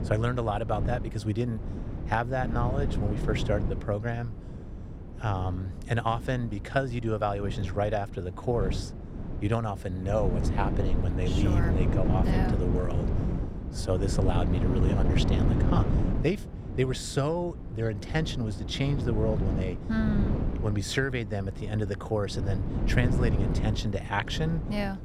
So, I learned a lot about that because we didn't. Have that knowledge when we first started the program, um, and often because you do evaluations right after the course, you don't often know what's happening when they leave sure. and they go off yeah. into the world. So this allowed me to really understand, like, huh, they they were so their intention was to change the world when they hmm. when we surveyed them at the end of the course, and then translating intention to action Yeah.